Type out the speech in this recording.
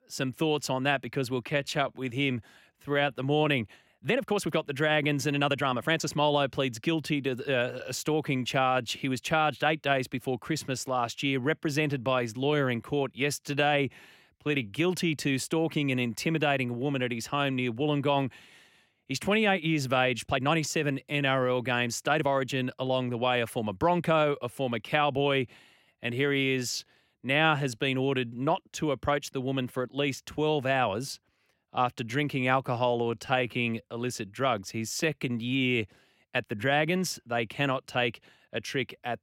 some thoughts on that because we'll catch up with him throughout the morning then, of course, we've got the Dragons and another drama. Francis Molo pleads guilty to a stalking charge. He was charged eight days before Christmas last year, represented by his lawyer in court yesterday, pleaded guilty to stalking and intimidating a woman at his home near Wollongong. He's 28 years of age, played 97 NRL games, state of origin along the way, a former Bronco, a former Cowboy, and here he is now has been ordered not to approach the woman for at least 12 hours. After drinking alcohol or taking illicit drugs. His second year at the Dragons, they cannot take a trick at